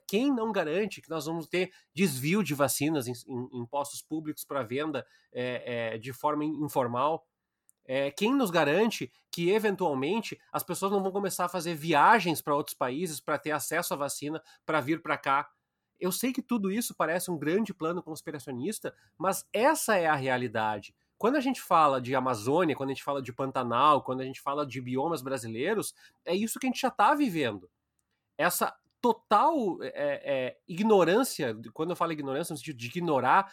Quem não garante que nós vamos ter desvio de vacinas em, em postos públicos para venda é, é, de forma informal? É, quem nos garante que, eventualmente, as pessoas não vão começar a fazer viagens para outros países para ter acesso à vacina, para vir para cá? Eu sei que tudo isso parece um grande plano conspiracionista, mas essa é a realidade. Quando a gente fala de Amazônia, quando a gente fala de Pantanal, quando a gente fala de biomas brasileiros, é isso que a gente já está vivendo. Essa total é, é, ignorância, quando eu falo ignorância, no é um sentido de ignorar